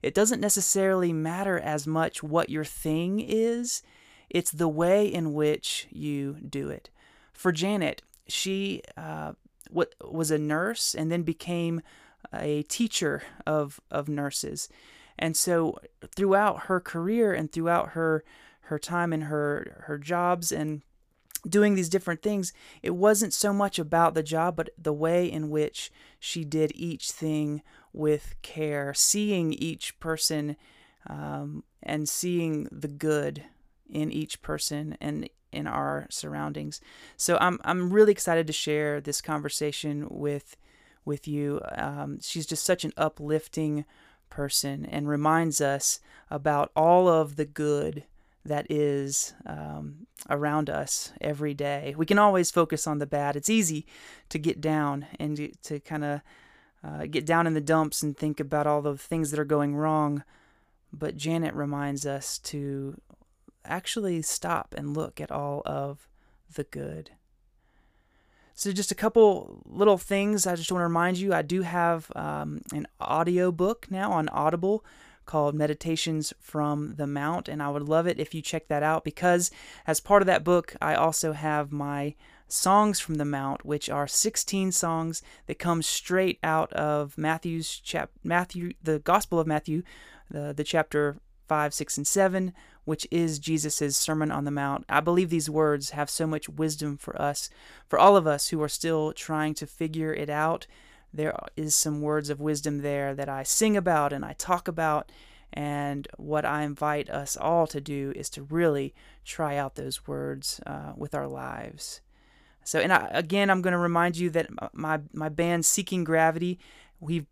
it doesn't necessarily matter as much what your thing is it's the way in which you do it for Janet she uh, was a nurse and then became a teacher of of nurses and so throughout her career and throughout her, her time and her, her jobs and doing these different things. it wasn't so much about the job, but the way in which she did each thing with care, seeing each person um, and seeing the good in each person and in our surroundings. so i'm, I'm really excited to share this conversation with, with you. Um, she's just such an uplifting person and reminds us about all of the good, that is um, around us every day. We can always focus on the bad. It's easy to get down and to, to kind of uh, get down in the dumps and think about all the things that are going wrong. But Janet reminds us to actually stop and look at all of the good. So, just a couple little things I just want to remind you I do have um, an audio book now on Audible called Meditations from the Mount and I would love it if you check that out because as part of that book I also have my Songs from the Mount which are 16 songs that come straight out of Matthew's chap Matthew the Gospel of Matthew the uh, the chapter 5, 6 and 7 which is Jesus's Sermon on the Mount. I believe these words have so much wisdom for us for all of us who are still trying to figure it out. There is some words of wisdom there that I sing about and I talk about. And what I invite us all to do is to really try out those words uh, with our lives. So, and I, again, I'm going to remind you that my, my band, Seeking Gravity, we've